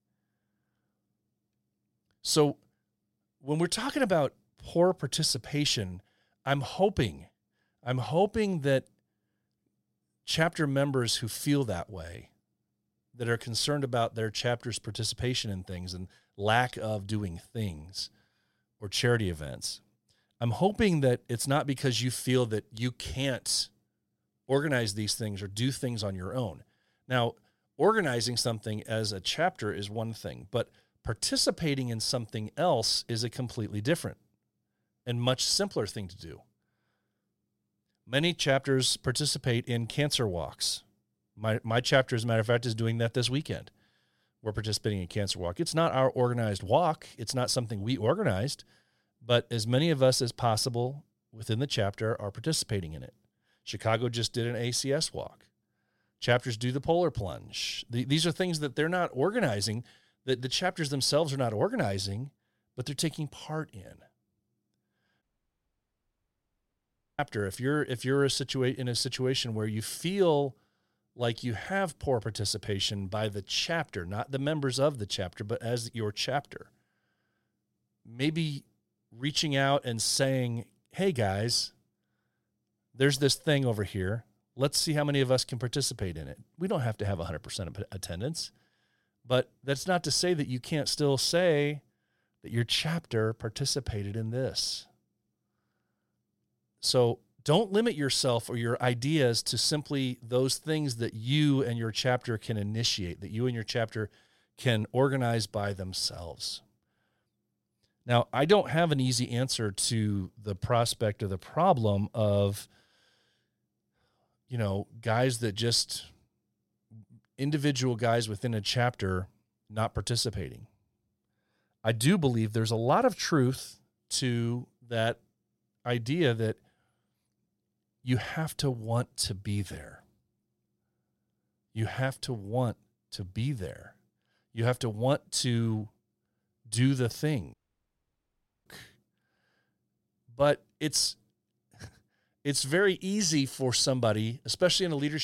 So when we're talking about poor participation, I'm hoping I'm hoping that chapter members who feel that way that are concerned about their chapter's participation in things and lack of doing things or charity events, I'm hoping that it's not because you feel that you can't organize these things or do things on your own. Now, organizing something as a chapter is one thing, but participating in something else is a completely different and much simpler thing to do. Many chapters participate in cancer walks. My my chapter, as a matter of fact, is doing that this weekend participating in cancer walk it's not our organized walk it's not something we organized but as many of us as possible within the chapter are participating in it chicago just did an acs walk chapters do the polar plunge the, these are things that they're not organizing that the chapters themselves are not organizing but they're taking part in chapter if you're if you're a situation in a situation where you feel like you have poor participation by the chapter, not the members of the chapter, but as your chapter. Maybe reaching out and saying, Hey guys, there's this thing over here. Let's see how many of us can participate in it. We don't have to have 100% attendance, but that's not to say that you can't still say that your chapter participated in this. So, don't limit yourself or your ideas to simply those things that you and your chapter can initiate, that you and your chapter can organize by themselves. Now, I don't have an easy answer to the prospect or the problem of, you know, guys that just individual guys within a chapter not participating. I do believe there's a lot of truth to that idea that. You have to want to be there. You have to want to be there. You have to want to do the things, work. But it's, it's very easy for somebody, especially in a